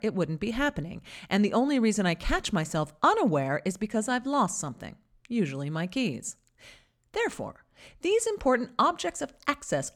it wouldn't be happening. And the only reason I catch myself unaware is because I've lost something, usually my keys. Therefore, these important objects of access